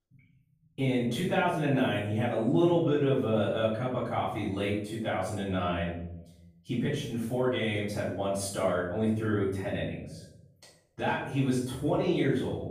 in 2009 he had a little bit of a, a cup of coffee late 2009. He pitched in 4 games, had one start, only threw 10 innings that he was 20 years old